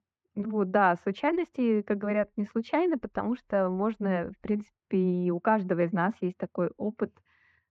Uh-huh. Вот, да, случайности, как говорят, не случайно, потому что можно, в принципе, и у каждого из нас есть такой опыт,